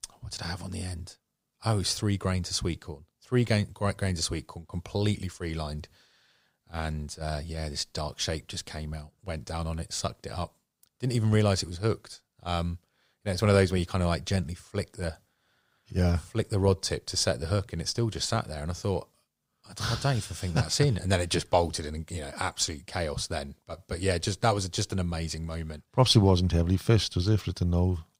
what did I have on the end? Oh, it was three grains of sweet corn. Three ga- great grains of sweet corn, completely free lined, and uh yeah, this dark shape just came out, went down on it, sucked it up. Didn't even realise it was hooked. Um You know, it's one of those where you kind of like gently flick the yeah, flick the rod tip to set the hook, and it still just sat there. And I thought. I don't, I don't even think that's in and then it just bolted in you know absolute chaos then but, but yeah just that was just an amazing moment probably wasn't heavily fished was it for the nose